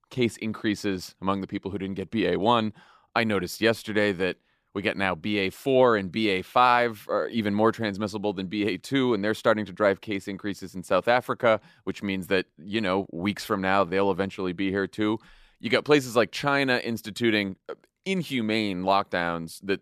case increases among the people who didn't get BA one. I noticed yesterday that we get now BA four and BA five are even more transmissible than BA two, and they're starting to drive case increases in South Africa. Which means that you know weeks from now they'll eventually be here too. You got places like China instituting inhumane lockdowns that